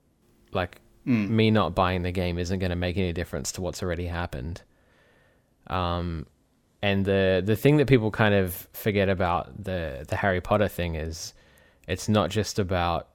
like mm. me not buying the game isn't gonna make any difference to what's already happened um and the the thing that people kind of forget about the, the Harry Potter thing is it's not just about